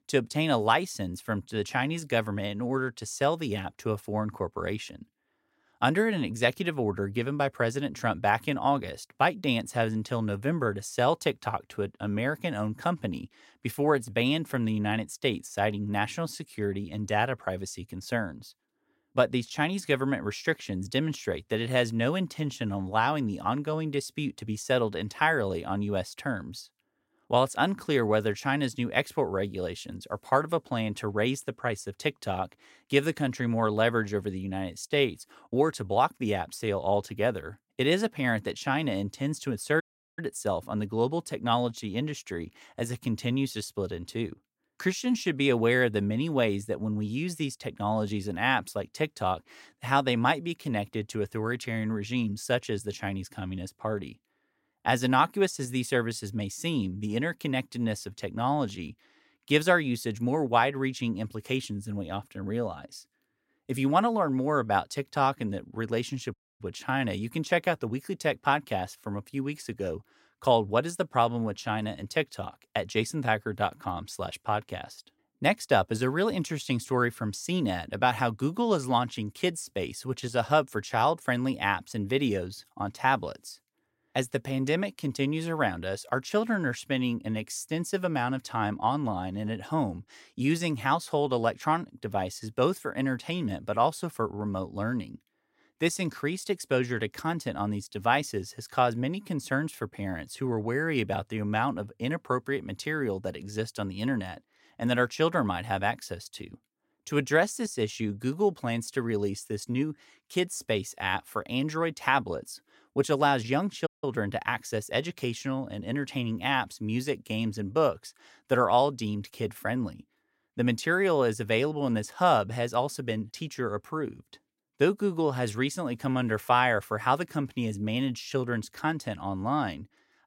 to obtain a license from the Chinese government in order to sell the app to a foreign corporation. Under an executive order given by President Trump back in August, ByteDance has until November to sell TikTok to an American owned company before it's banned from the United States, citing national security and data privacy concerns. But these Chinese government restrictions demonstrate that it has no intention of allowing the ongoing dispute to be settled entirely on US terms. While it's unclear whether China's new export regulations are part of a plan to raise the price of TikTok, give the country more leverage over the United States, or to block the app sale altogether, it is apparent that China intends to insert itself on the global technology industry as it continues to split in two. Christians should be aware of the many ways that when we use these technologies and apps like TikTok, how they might be connected to authoritarian regimes such as the Chinese Communist Party. As innocuous as these services may seem, the interconnectedness of technology gives our usage more wide reaching implications than we often realize. If you want to learn more about TikTok and the relationship with China, you can check out the weekly tech podcast from a few weeks ago called What is the Problem with China and TikTok at jasonthacker.com slash podcast. Next up is a really interesting story from CNET about how Google is launching Kids Space, which is a hub for child friendly apps and videos on tablets. As the pandemic continues around us, our children are spending an extensive amount of time online and at home using household electronic devices both for entertainment but also for remote learning. This increased exposure to content on these devices has caused many concerns for parents who are wary about the amount of inappropriate material that exists on the internet and that our children might have access to. To address this issue, Google plans to release this new Kidspace app for Android tablets, which allows young children to access educational and entertaining apps, music, games, and books that are all deemed kid friendly. The material is available in this hub, has also been teacher approved. Though Google has recently come under fire for how the company has managed children's content online,